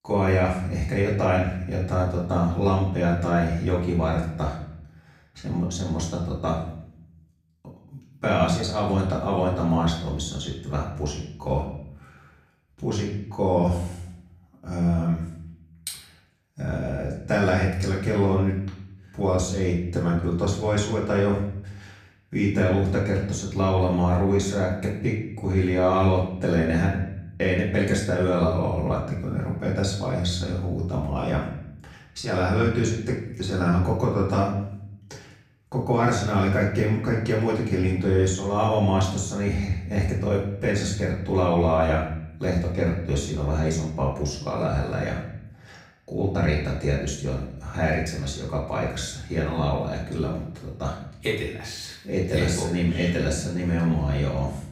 ja ehkä jotain, jotain tota, lampea tai jokivartta, Semmo, semmoista tota, pääasiassa avointa, avointa maastoa, missä on sitten vähän pusikkoa, pusikkoa. Ää, ää, tällä hetkellä kello on nyt puoli seitsemän, kyllä tuossa voi ruveta jo Viita laulamaan ruisrääkkä pikkuhiljaa aloittelee. Nehän ei ne pelkästään yöllä olla, että kyllä ne rupeaa tässä vaiheessa jo huutamaan. Ja siellähän löytyy sitten, siellä on koko, tota, koko arsenaali, kaikkia, kaikkia muitakin lintuja. Jos ollaan avomaastossa, niin ehkä toi pensaskerttu laulaa ja lehtokerttu, jos siinä on vähän isompaa puskaa lähellä. Ja kultarinta tietysti on häiritsemässä joka paikassa. Hieno laulaja kyllä, mutta tota, etelässä. Etelässä, etelässä, nimenomaan, joo.